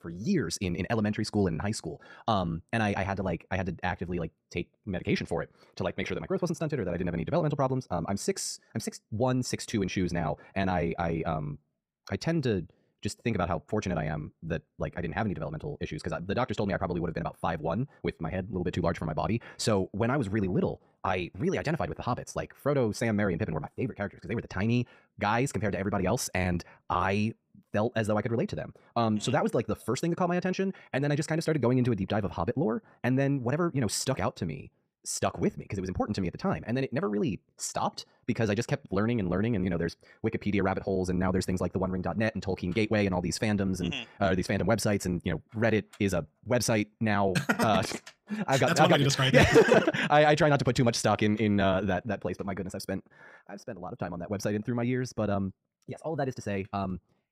years in in elementary school and high school um and i i had to like i had to actively like take medication for it to like make sure that my growth wasn't stunted or that i didn't have any developmental problems um, i'm six i'm six one six two in shoes now and i i um i tend to just think about how fortunate i am that like I didn't have any developmental issues because the doctors told me I probably would have been about five one with my head a little bit too large for my body. So when I was really little, I really identified with the hobbits. like Frodo, Sam, Mary, and Pippin were my favorite characters because they were the tiny guys compared to everybody else. And I felt as though I could relate to them. Um, so that was like the first thing that caught my attention. And then I just kind of started going into a deep dive of Hobbit lore and then whatever you know stuck out to me stuck with me because it was important to me at the time and then it never really stopped because i just kept learning and learning and you know there's wikipedia rabbit holes and now there's things like the onering.net and tolkien gateway and all these fandoms and mm-hmm. uh, these fandom websites and you know reddit is a website now uh, I've got. That's one gotten, way to describe it. Yeah. I, I try not to put too much stock in in uh, that that place, but my goodness, I've spent I've spent a lot of time on that website and through my years. But um, yes, all of that is to say, um,